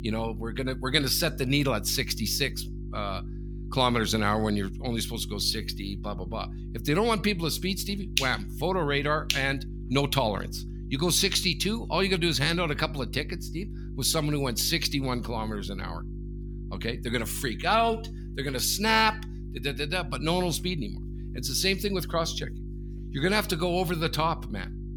You know, we're gonna we're gonna set the needle at sixty six. Uh Kilometers an hour when you're only supposed to go 60, blah, blah, blah. If they don't want people to speed, Stevie, wham, photo radar and no tolerance. You go 62, all you gotta do is hand out a couple of tickets, Steve, with someone who went 61 kilometers an hour. Okay, they're gonna freak out, they're gonna snap, da, da, da, da, but no one will speed anymore. It's the same thing with cross checking. You're gonna have to go over the top, man.